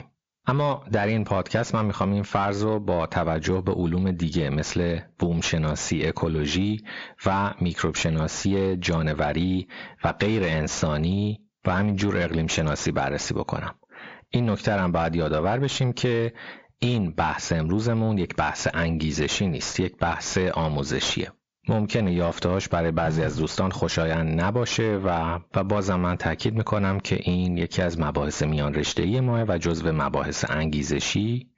اما در این پادکست من میخوام این فرض رو با توجه به علوم دیگه مثل بوم شناسی اکولوژی و میکروب شناسی جانوری و غیر انسانی و همینجور اقلیم شناسی بررسی بکنم این نکته هم باید یادآور بشیم که این بحث امروزمون یک بحث انگیزشی نیست، یک بحث آموزشیه. ممکنه یافتهاش برای بعضی از دوستان خوشایند نباشه و و بازم من تأکید میکنم که این یکی از مباحث میان رشته ماه و جزو مباحث انگیزشی